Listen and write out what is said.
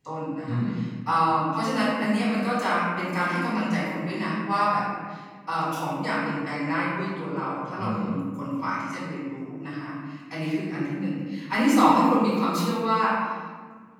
ต้นนะคะเพราะฉะนั้นอันนี้มันก็จะเป็นการให้กําลังใจคนด้วยนะว่าแบบ Uh, ของทุกอย่างเปลี่ยนแปลงได้ด้วยตัวเราถ้าเรา hmm. ข,นขนขนขวายที่จะเรียนรู้นะคะอันนี้คืออันที่หนึ่งอันที่สองให้คนมีความเชื่อว่า